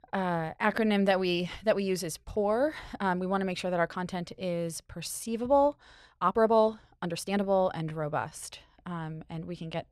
acronym that we that we use is poor um, We want to make sure that our content is perceivable, operable, understandable, and robust um and we can get